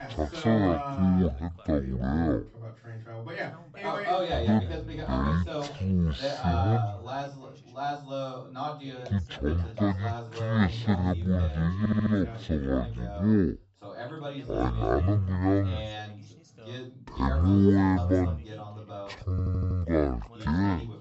작사 작곡을 했다고 그래요. 근데 네이트 루스는 그 전까지 듀엣을 해본 적이 없어가지고 아, 나는 그냥 데모에만 참가할게